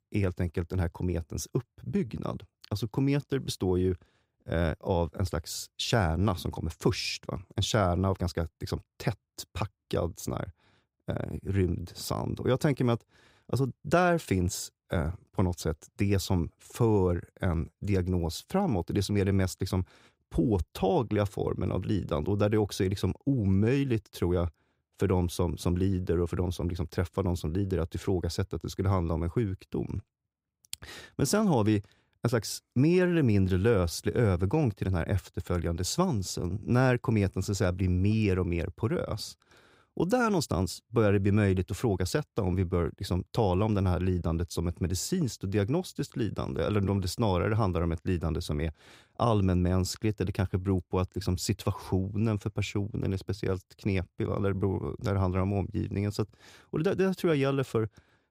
är helt enkelt den här kometens uppbyggnad. Alltså kometer består ju eh, av en slags kärna som kommer först. Va? En kärna av ganska liksom, tättpackad packad sån här, eh, rymdsand. Och jag tänker mig att alltså, där finns eh, på något sätt det som för en diagnos framåt. Det som är det mest liksom, påtagliga formen av lidande och där det också är liksom omöjligt, tror jag, för de som, som lider och för de som liksom träffar de som lider att ifrågasätta att det skulle handla om en sjukdom. Men sen har vi en slags mer eller mindre löslig övergång till den här efterföljande svansen, när kometen så att säga, blir mer och mer porös. Och där någonstans börjar det bli möjligt att frågasätta om vi bör liksom, tala om det här lidandet som ett medicinskt och diagnostiskt lidande, eller om det snarare handlar om ett lidande som är allmänmänskligt, eller kanske beror på att liksom, situationen för personen är speciellt knepig, när det, det handlar om omgivningen. Så att, och det, där, det tror jag gäller för,